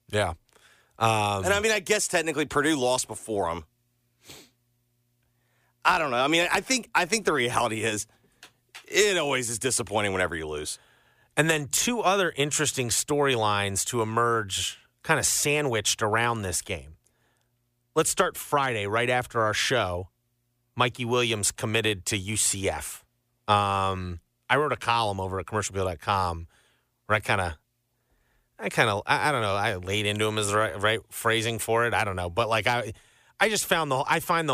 Yeah. Um, and I mean, I guess technically Purdue lost before them. I don't know. I mean, I think I think the reality is, it always is disappointing whenever you lose. And then two other interesting storylines to emerge, kind of sandwiched around this game. Let's start Friday right after our show. Mikey Williams committed to UCF. Um, I wrote a column over at CommercialBill dot where I kind of, I kind of, I, I don't know, I laid into him as the right, right phrasing for it. I don't know, but like I, I just found the I find